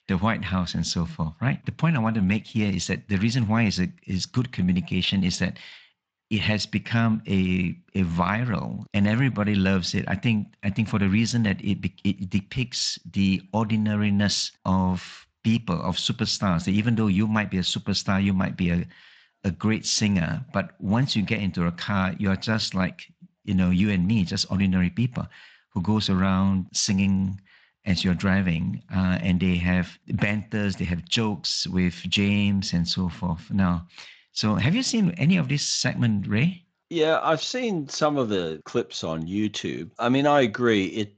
the White House and so forth. Right. The point I want to make here is that the reason why is is good communication is that. It has become a a viral, and everybody loves it. I think I think for the reason that it, it depicts the ordinariness of people of superstars. Even though you might be a superstar, you might be a a great singer, but once you get into a car, you're just like you know you and me, just ordinary people who goes around singing as you're driving, uh, and they have banter,s they have jokes with James and so forth. Now so have you seen any of this segment ray yeah i've seen some of the clips on youtube i mean i agree it